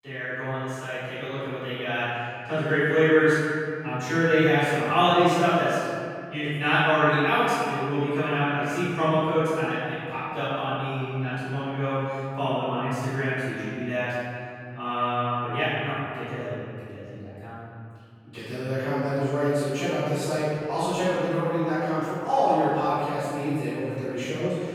there, go on the site, take a look at what they got. Tons of great flavors. I'm sure they have some holiday stuff that's if not already out, it will be coming out. I see promo codes kind of it popped up on me not too long ago. Follow them on Instagram, so you should do that. Um, but yeah, no, get deadly. getdeadly.com getdaily.com that is right so check out this site also check out the dorkening.com for all your podcast needs they have over 30 shows